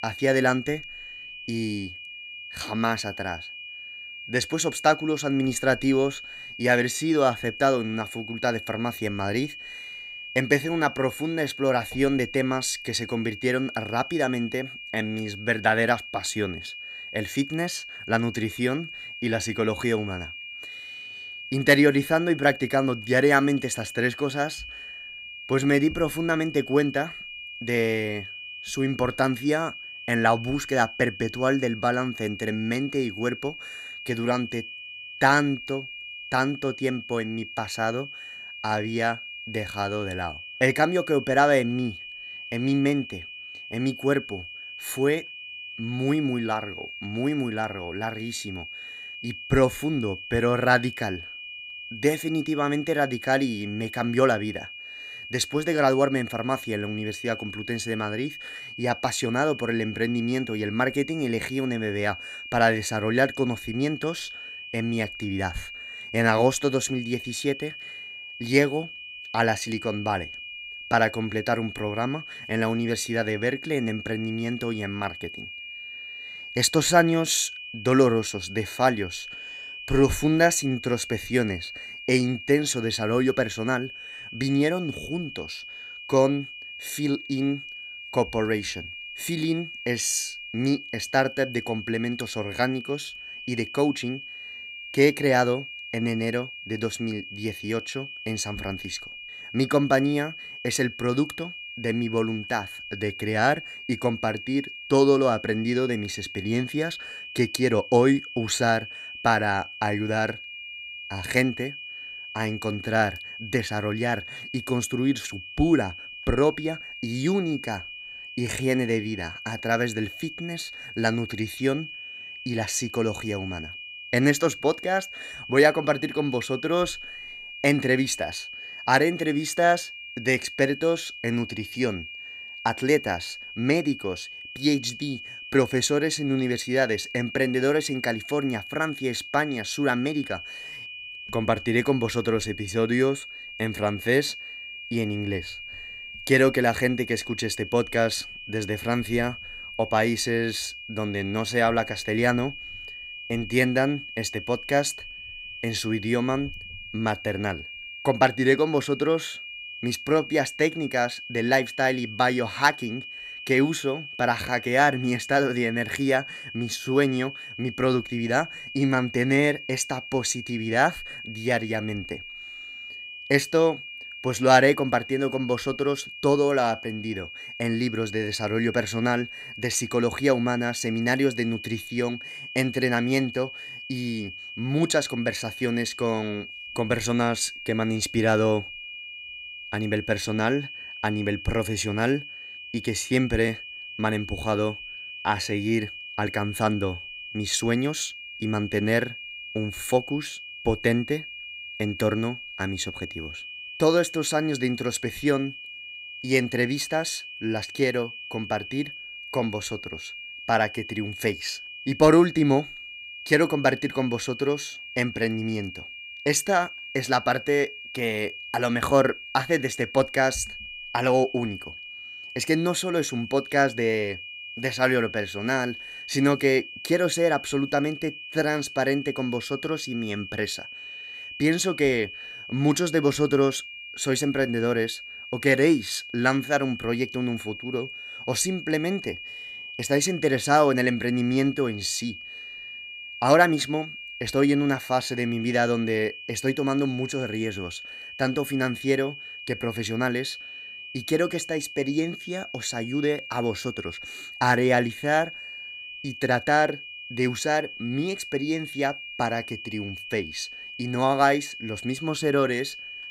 hacia adelante y jamás atrás. Después obstáculos administrativos y haber sido aceptado en una facultad de farmacia en Madrid, Empecé una profunda exploración de temas que se convirtieron rápidamente en mis verdaderas pasiones, el fitness, la nutrición y la psicología humana. Interiorizando y practicando diariamente estas tres cosas, pues me di profundamente cuenta de su importancia en la búsqueda perpetual del balance entre mente y cuerpo que durante tanto, tanto tiempo en mi pasado había dejado de lado. El cambio que operaba en mí, en mi mente, en mi cuerpo, fue muy, muy largo, muy, muy largo, larguísimo y profundo, pero radical. Definitivamente radical y me cambió la vida. Después de graduarme en farmacia en la Universidad Complutense de Madrid y apasionado por el emprendimiento y el marketing, elegí un MBA para desarrollar conocimientos en mi actividad. En agosto de 2017, llego a la Silicon Valley para completar un programa en la Universidad de Berkeley en emprendimiento y en marketing. Estos años dolorosos de fallos, profundas introspecciones e intenso desarrollo personal vinieron juntos con Fill In Corporation. Fill In es mi startup de complementos orgánicos y de coaching que he creado en enero de 2018 en San Francisco. Mi compañía es el producto de mi voluntad de crear y compartir todo lo aprendido de mis experiencias que quiero hoy usar para ayudar a gente a encontrar, desarrollar y construir su pura, propia y única higiene de vida a través del fitness, la nutrición y la psicología humana. En estos podcasts voy a compartir con vosotros... Entrevistas. Haré entrevistas de expertos en nutrición, atletas, médicos, PhD, profesores en universidades, emprendedores en California, Francia, España, Suramérica. Compartiré con vosotros episodios en francés y en inglés. Quiero que la gente que escuche este podcast desde Francia o países donde no se habla castellano entiendan este podcast en su idioma maternal. Compartiré con vosotros mis propias técnicas de lifestyle y biohacking que uso para hackear mi estado de energía, mi sueño, mi productividad y mantener esta positividad diariamente. Esto, pues lo haré compartiendo con vosotros todo lo aprendido en libros de desarrollo personal, de psicología humana, seminarios de nutrición, entrenamiento y muchas conversaciones con con personas que me han inspirado a nivel personal, a nivel profesional, y que siempre me han empujado a seguir alcanzando mis sueños y mantener un focus potente en torno a mis objetivos. Todos estos años de introspección y entrevistas las quiero compartir con vosotros, para que triunféis. Y por último, quiero compartir con vosotros emprendimiento. Esta es la parte que a lo mejor hace de este podcast algo único. Es que no solo es un podcast de desarrollo personal, sino que quiero ser absolutamente transparente con vosotros y mi empresa. Pienso que muchos de vosotros sois emprendedores o queréis lanzar un proyecto en un futuro o simplemente estáis interesados en el emprendimiento en sí. Ahora mismo... Estoy en una fase de mi vida donde estoy tomando muchos riesgos, tanto financiero que profesionales, y quiero que esta experiencia os ayude a vosotros a realizar y tratar de usar mi experiencia para que triunféis y no hagáis los mismos errores